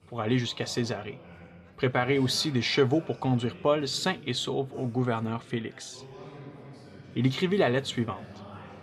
pour aller jusqu'à Césarée. Préparez aussi des chevaux pour conduire Paul sain et sauf au gouverneur Félix. Il écrivit la lettre suivante.